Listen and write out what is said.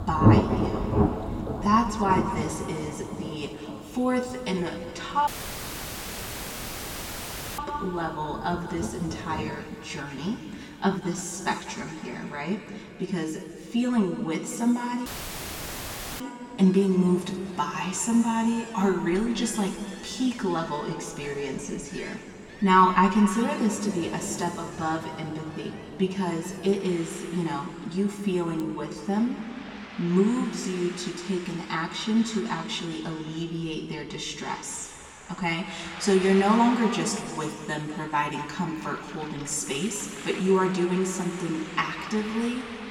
by you. That's why this is the fourth and the top level of this entire journey, of this spectrum here, right? Because feeling with somebody. And being moved by somebody are really just like peak level experiences here. Now, I consider this to be a step above empathy because it is, you know, you feeling with them moves you to take an action to actually alleviate their distress. Okay, so you're no longer just with them providing comfort, holding space, but you are doing something actively